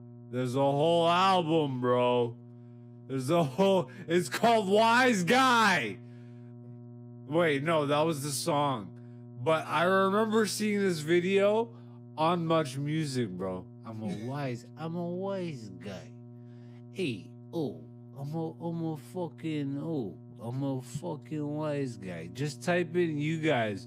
a whole album bro there's a whole it's called wise guy wait no that was the song but I remember seeing this video on much music bro I'm a wise I'm a wise guy hey oh i'm a I'm a fucking oh I'm a fucking wise guy just type in you guys